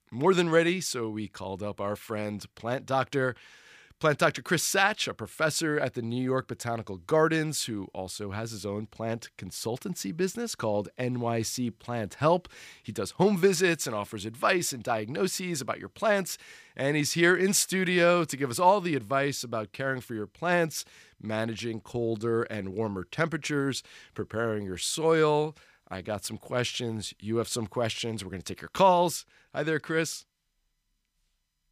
more than ready. So we called up our friend, Plant Doctor. Plant Doctor Chris Satch, a professor at the New York Botanical Gardens, who also has his own plant consultancy business called NYC Plant Help. He does home visits and offers advice and diagnoses about your plants. And he's here in studio to give us all the advice about caring for your plants, managing colder and warmer temperatures, preparing your soil. I got some questions. You have some questions. We're going to take your calls. Hi there, Chris.